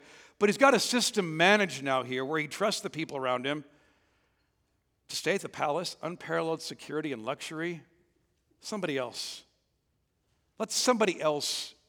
but he's got a system managed now here where he trusts the people around him to stay at the palace, unparalleled security and luxury. Somebody else. Let somebody else